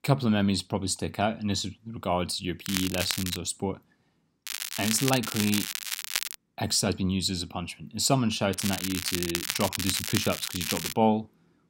A couple of memories probably stick out, and this is with regards to your PE lessons or sport. And it's likely exercise being used as a punishment. If someone shouting at you to drop and do some push ups because you dropped the ball